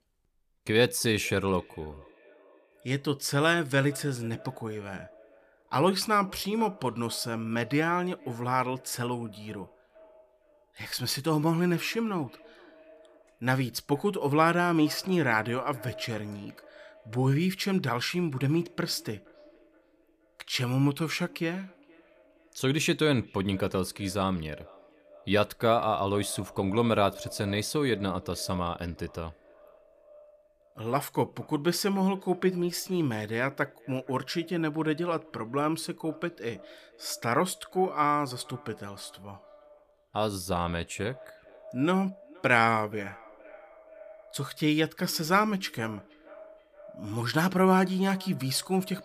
Květ si, Sherlocku. Je to celé velice znepokojivé. Alois nám přímo pod nosem mediálně ovládl celou díru. Jak jsme si toho mohli nevšimnout? Navíc pokud ovládá místní rádio a večerník, bojví v čem dalším bude mít prsty čemu mu to však je? Co když je to jen podnikatelský záměr? Jatka a v konglomerát přece nejsou jedna a ta samá entita. Lavko, pokud by se mohl koupit místní média, tak mu určitě nebude dělat problém se koupit i starostku a zastupitelstvo. A zámeček? No, právě. Co chtějí Jatka se zámečkem? možná provádí nějaký výzkum v těch